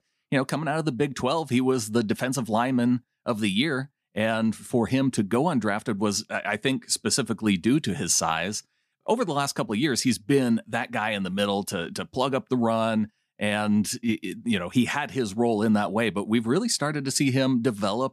you know, coming out of the Big 12, he was the defensive lineman of the year. And for him to go undrafted was I think specifically due to his size. Over the last couple of years, he's been that guy in the middle to to plug up the run. And you know he had his role in that way, but we've really started to see him